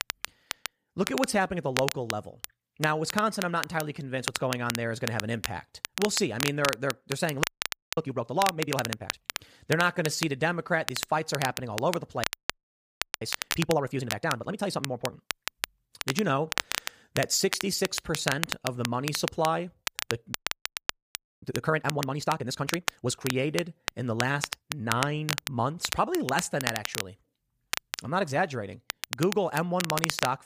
Look at what's happening at the local level. Now, Wisconsin, I'm not entirely convinced what's going on there is going to have an impact. We'll see. I mean, they're they're, they're saying, "Look, you broke the law. Maybe it'll have an impact." They're not going to see the Democrat. These fights are happening all over the place. People are refusing to back down. But let me tell you something more important. Did you know that sixty-six percent of the money supply, the, the current M one money stock in this country, was created in the last nine months? Probably less than that, actually. I'm not exaggerating. Google M one money stock,